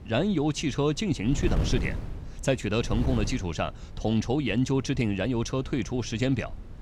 燃油汽车禁行区等试点。在取得成功的基础上，统筹研究制定燃油车退出时间表